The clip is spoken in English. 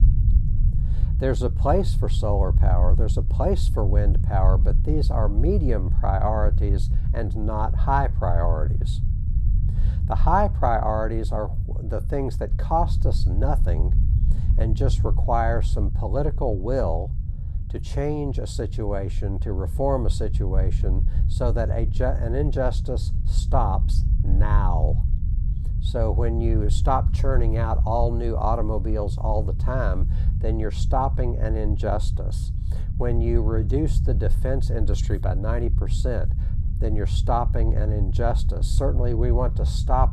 there's a place for solar power, there's a place for wind power, but these are medium priorities and not high priorities. the high priorities are the things that cost us nothing. And just require some political will to change a situation, to reform a situation, so that a ju- an injustice stops now. So, when you stop churning out all new automobiles all the time, then you're stopping an injustice. When you reduce the defense industry by 90%, then you're stopping an injustice. Certainly, we want to stop